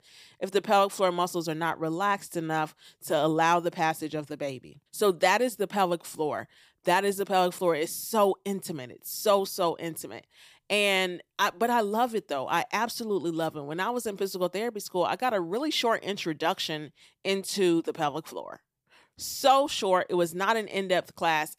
if the pelvic floor muscles are not relaxed enough to allow the passage of the baby. So that is the pelvic floor. That is the pelvic floor. It's so intimate, it's so, so intimate. And I, but I love it though. I absolutely love it. When I was in physical therapy school, I got a really short introduction into the pelvic floor. So short, it was not an in-depth class.